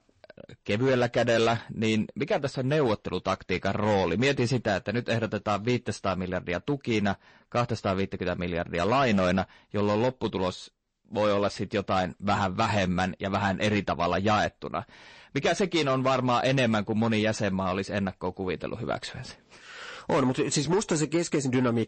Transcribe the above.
kevyellä kädellä, niin mikä tässä on neuvottelutaktiikan rooli? Mieti sitä, että nyt ehdotetaan 500 miljardia tukina, 250 miljardia lainoina, jolloin lopputulos voi olla sitten jotain vähän vähemmän ja vähän eri tavalla jaettuna. Mikä sekin on varmaan enemmän kuin moni jäsenmaa olisi ennakkoon kuvitellut hyväksyä on, mutta siis musta se keskeisin